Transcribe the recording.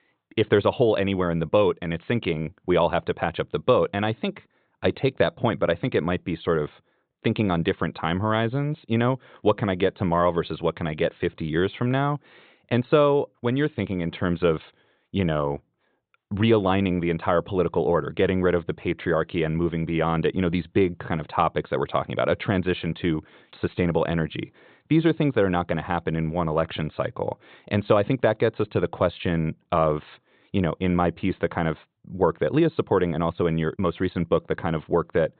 if there's a hole anywhere in the boat and it's sinking we all have to patch up the boat and i think i take that point but i think it might be sort of thinking on different time horizons you know what can i get tomorrow versus what can i get 50 years from now and so when you're thinking in terms of you know realigning the entire political order getting rid of the patriarchy and moving beyond it you know these big kind of topics that we're talking about a transition to sustainable energy these are things that are not going to happen in one election cycle and so i think that gets us to the question of you know in my piece the kind of work that leah is supporting and also in your most recent book the kind of work that